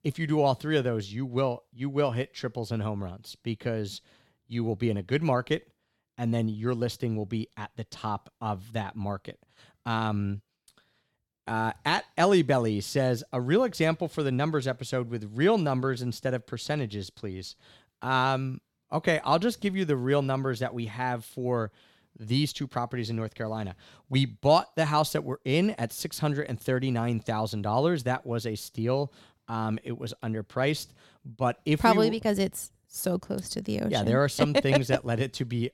if you do all three of those, you will you will hit triples and home runs because you will be in a good market, and then your listing will be at the top of that market. Um uh, At Ellie Belly says a real example for the numbers episode with real numbers instead of percentages, please. Um Okay, I'll just give you the real numbers that we have for. These two properties in North Carolina. We bought the house that we're in at six hundred and thirty-nine thousand dollars. That was a steal. um It was underpriced, but if probably we, because it's so close to the ocean. Yeah, there are some things that led it to be